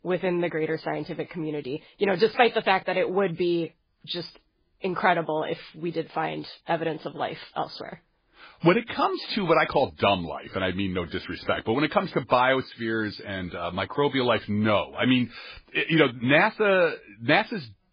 within the greater scientific community? You know, despite the fact that it would be just incredible if we did find evidence of life elsewhere. When it comes to what I call dumb life and I mean no disrespect, but when it comes to biospheres and uh, microbial life, no. I mean, it, you know, NASA NASA's